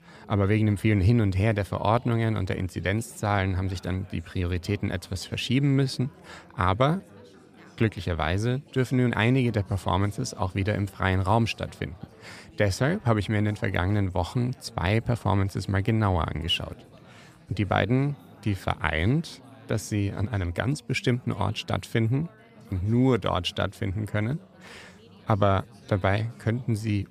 Aber wegen dem vielen Hin und Her der Verordnungen und der Inzidenzzahlen haben sich dann die Prioritäten etwas verschieben müssen. Aber. Glücklicherweise dürfen nun einige der Performances auch wieder im freien Raum stattfinden. Deshalb habe ich mir in den vergangenen Wochen zwei Performances mal genauer angeschaut. Und die beiden, die vereint, dass sie an einem ganz bestimmten Ort stattfinden und nur dort stattfinden können. Aber dabei könnten sie